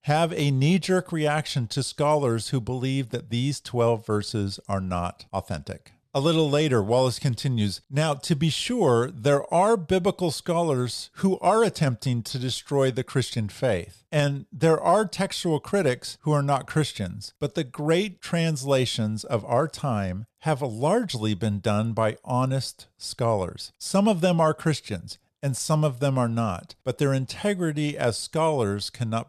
have a knee jerk reaction to scholars. Who believe that these 12 verses are not authentic? A little later, Wallace continues Now, to be sure, there are biblical scholars who are attempting to destroy the Christian faith, and there are textual critics who are not Christians, but the great translations of our time have largely been done by honest scholars. Some of them are Christians and some of them are not, but their integrity as scholars cannot